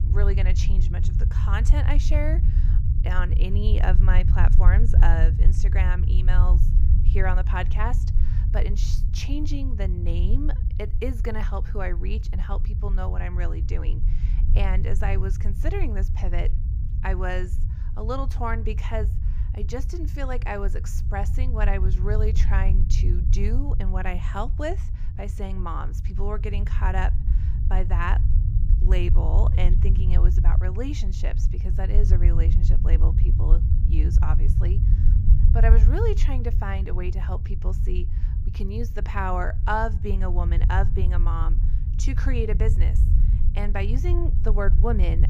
really going to change much of the content I share on any of my platforms of Instagram, emails, here on the podcast. But in changing the name, it is going to help who I reach and help people know what I'm really doing. And as I was considering this pivot, I was a little torn because. I just didn't feel like I was expressing what I was really trying to do and what I help with by saying moms. People were getting caught up by that label and thinking it was about relationships because that is a relationship label people use, obviously. But I was really trying to find a way to help people see we can use the power of being a woman, of being a mom to create a business. And by using the word woman,